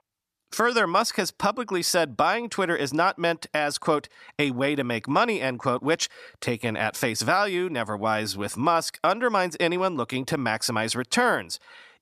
Further, Musk has publicly said buying Twitter is not meant as, quote, a way to make money, end quote, which, taken at face value, never wise with Musk, undermines anyone looking to maximize returns.